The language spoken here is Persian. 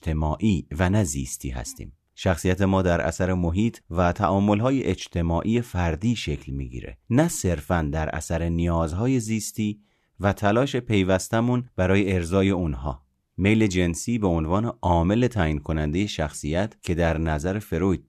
و نه زیستی هستیم. شخصیت ما در اثر محیط و تعامل های اجتماعی فردی شکل میگیره. نه صرفا در اثر نیازهای زیستی و تلاش پیوستمون برای ارزای اونها. میل جنسی به عنوان عامل تعیین کننده شخصیت که در نظر فروید